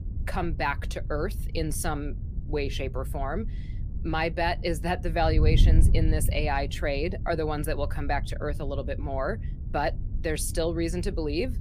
come back to earth in some way shape or form. My bet is that the valuations in this AI trade are the ones that will come back to earth a little bit more, but there's still reason to believe